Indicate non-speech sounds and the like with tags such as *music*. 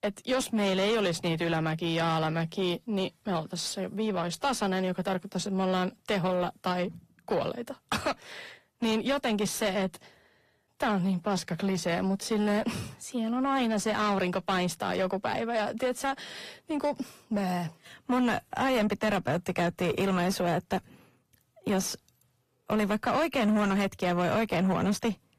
että jos meillä ei olisi niitä ylämäkiä ja alamäkiä, niin me oltaisiin tasainen, joka tarkoittaisi, että me ollaan teholla tai kuolleita. *kliopetukseen* niin jotenkin se, että tämä on niin paska klisee, mutta sille siellä on aina se aurinko paistaa joku päivä. Ja tiedätkö, niin kuin, Mun aiempi terapeutti käytti ilmaisua, että jos oli vaikka oikein huono hetki ja voi oikein huonosti,